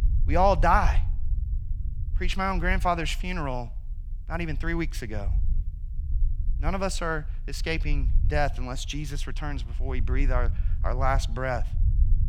we all die. I preached my own grandfather's funeral, not even three weeks ago. None of us are escaping death unless Jesus returns before we breathe our, our last breath.